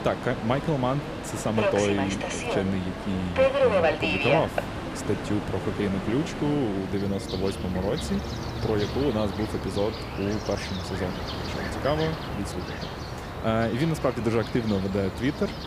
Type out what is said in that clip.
так Майкл Мант, це саме той вчений, який і опублікував статтю про хокейну ключку у 98-му році, про яку у нас був епізод у першому сезоні. Якщо вам цікаво, йдіть слухайте. Він насправді дуже активно веде твітер,